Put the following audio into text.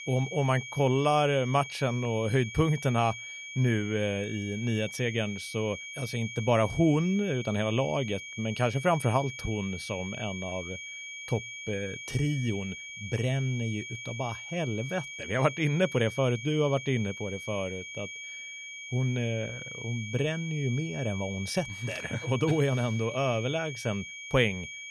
Om, om man kollar matchen och höjdpunkterna nu eh, i 9 så alltså inte bara hon utan hela laget men kanske framförallt hon som en av topptrion eh, bränner ju av bara helvete. Vi har varit inne på det förut, du har varit inne på det förut att hon, hon bränner ju mer än vad hon sätter och då är hon ändå överlägsen